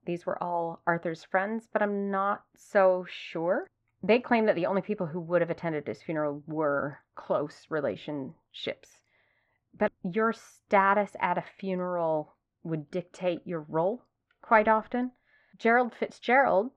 these were all Arthur's friends, but I'm not so sure. They claim that the only people who would have attended his funeral were close relationships. But your status at a funeral would dictate your role quite often. Gerald Fitzgerald,